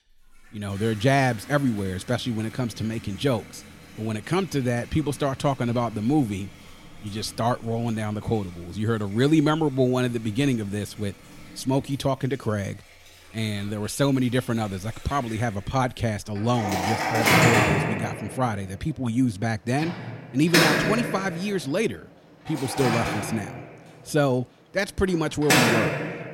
you know there are jabs everywhere especially when it comes to making jokes but when it comes to that, people start talking about the movie, you just start rolling down the quotables. You heard a really memorable one at the beginning of this with Smokey talking to Craig, and there were so many different others. I could probably have a podcast alone of just all the quotables we got from Friday that people used back then. And even now, 25 years later, people still reference now. So that's pretty much where we were.